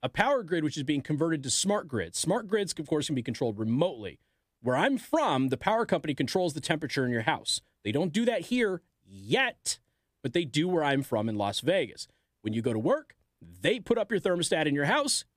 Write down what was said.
a power grid which is being converted to smart grids. Smart grids, of course, can be controlled remotely. Where I'm from, the power company controls the temperature in your house. They don't do that here yet, but they do where I'm from in Las Vegas. When you go to work, they put up your thermostat in your house.